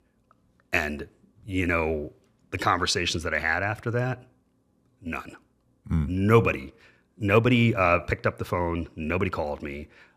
And you know, the conversations that I had after that, none. Mm. Nobody, nobody uh, picked up the phone. Nobody called me.